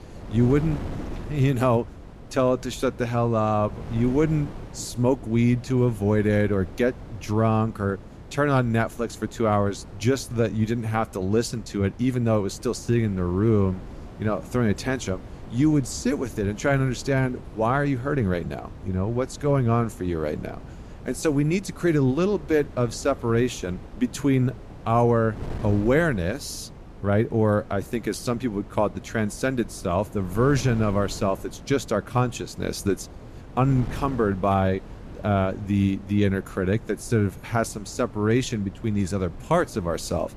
You wouldn't. You know, tell it to shut the hell up. You wouldn't. Smoke weed to avoid it, or get drunk, or turn on Netflix for two hours, just so that you didn't have to listen to it, even though it was still sitting in the room, you know, throwing attention. You would sit with it and try and understand why are you hurting right now? You know what's going on for you right now, and so we need to create a little bit of separation between our awareness, right? Or I think as some people would call it the transcendent self, the version of our self that's just our consciousness that's. Uncumbered by uh, the the inner critic, that sort of has some separation between these other parts of ourselves,